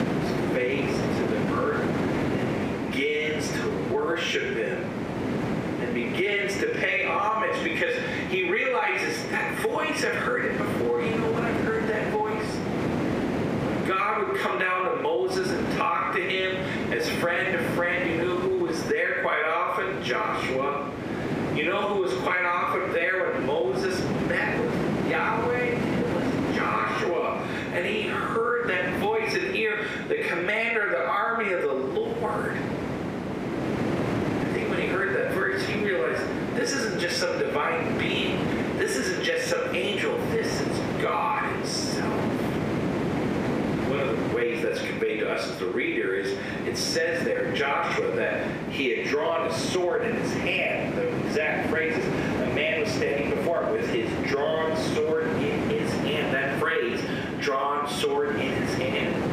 his face to the earth, and he begins to worship him. And begins to pay homage because he realizes that voice. I've heard it before you know when I've heard that voice when God would come down to Moses and talk to him as friend to friend, you knew who was there quite often, Joshua, you know who was quite often there when Moses met with Yahweh, it was Joshua, and he heard that voice and hear the Commander of the Army of the Lord. I think when he heard that verse, he realized this isn't just some divine being. This isn't just some angel. This is God Himself. One of the ways that's conveyed to us as the reader is it says there in Joshua that He had drawn His sword in His hand. The exact phrase is a man was standing before Him with His drawn sword in His hand. That phrase, drawn sword in His hand,